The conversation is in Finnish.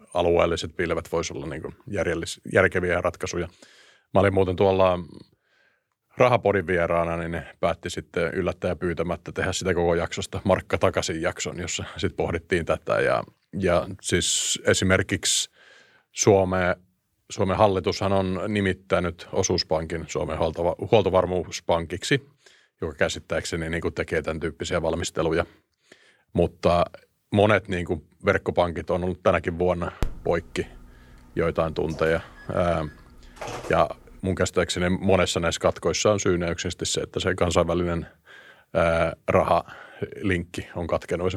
alueelliset pilvet voisi olla niin kuin järkeviä ratkaisuja. Mä olin muuten tuolla Rahapodin vieraana, niin ne päätti sitten ja pyytämättä tehdä sitä koko jaksosta Markka Takasin jakson, jossa sitten pohdittiin tätä. Ja, ja siis esimerkiksi Suome, Suomen hallitushan on nimittänyt osuuspankin Suomen huoltovarmuuspankiksi, joka käsittääkseni niin tekee tämän tyyppisiä valmisteluja. Mutta monet niin kuin verkkopankit on ollut tänäkin vuonna poikki joitain tunteja. Ja Mun käsittääkseni monessa näissä katkoissa on syynä se, että se kansainvälinen ää, rahalinkki on katkenut